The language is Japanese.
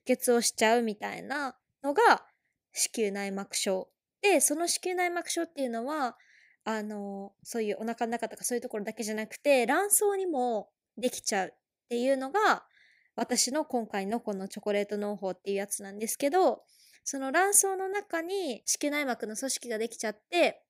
血をしちゃうみたいなのが子宮内膜症でその子宮内膜症っていうのはあのそういうお腹の中とかそういうところだけじゃなくて卵巣にもできちゃうっていうのが私の今回のこのチョコレート農法っていうやつなんですけどその卵巣の中に子宮内膜の組織ができちゃって